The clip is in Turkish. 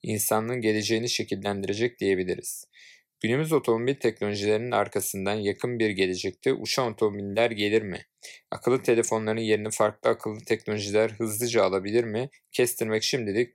insanlığın geleceğini şekillendirecek diyebiliriz. Günümüz otomobil teknolojilerinin arkasından yakın bir gelecekte uçan otomobiller gelir mi? Akıllı telefonların yerini farklı akıllı teknolojiler hızlıca alabilir mi? Kestirmek şimdilik